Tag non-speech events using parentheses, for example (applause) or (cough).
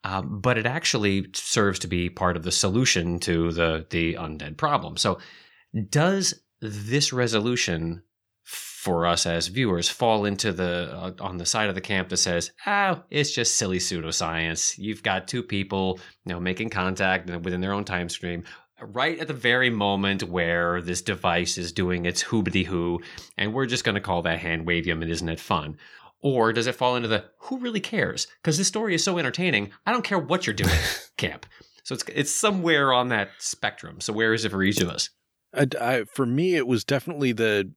but it actually serves to be part of the solution to the, the undead problem. So, does this resolution for us as viewers fall into the uh, on the side of the camp that says, "Ah, oh, it's just silly pseudoscience." You've got two people, you know, making contact within their own time stream. Right at the very moment where this device is doing its hoobity-hoo, and we're just going to call that hand wave, and isn't it fun? Or does it fall into the who really cares? Because this story is so entertaining. I don't care what you're doing, (laughs) camp. So it's it's somewhere on that spectrum. So where is it for each of us? For me, it was definitely the